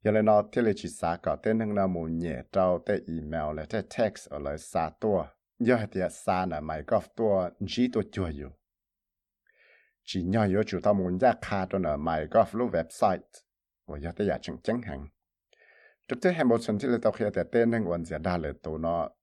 ยันเลยที่เราจะใสเก็ด้นึงเ้ามูเหจอใอีเมลและเ text เออลยสาตัวยที่ส่ไมกอตัวนีตัวจอย Chi ña ña ña chú ta social